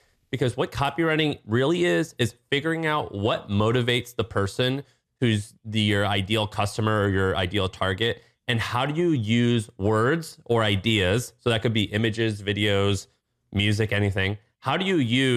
because what copywriting really is, is figuring out what motivates the person who's the, your ideal customer or your ideal target. And how do you use words or ideas? So that could be images, videos, music, anything how do you